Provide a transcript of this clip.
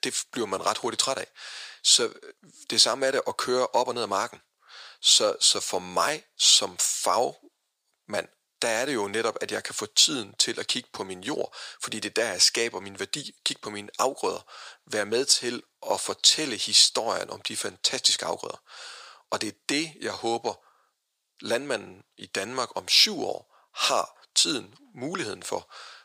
Det bliver man ret hurtigt træt af. Så det samme er det at køre op og ned af marken. Så, så for mig som fagmand, der er det jo netop, at jeg kan få tiden til at kigge på min jord, fordi det er der, jeg skaber min værdi, kigge på mine afgrøder, være med til at fortælle historien om de fantastiske afgrøder. Og det er det, jeg håber, landmanden i Danmark om syv år har tiden, muligheden for,